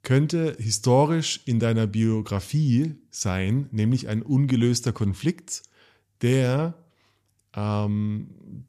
könnte historisch in deiner Biografie sein, nämlich ein ungelöster Konflikt, der. Ähm,